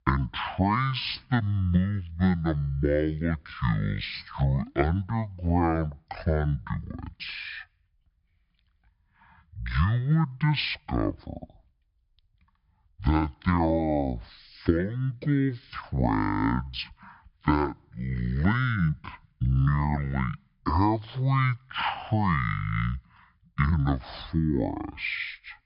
and trace the movement of molecules through underground conduits, you would discover that there are fungal threads that link nearly every tree in a forest,